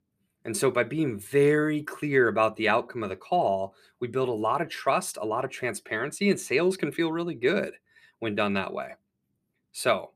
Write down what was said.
And so by being very clear about the outcome of the call, we build a lot of trust, a lot of transparency and sales can feel really good when done that way. So